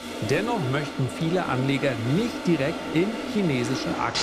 Dennoch möchten viele Anleger nicht direkt in chinesische